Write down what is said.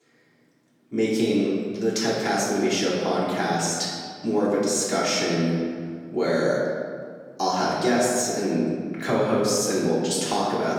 making the Typecast Movie Show podcast more of a discussion where I'll have guests and co hosts, and we'll just talk about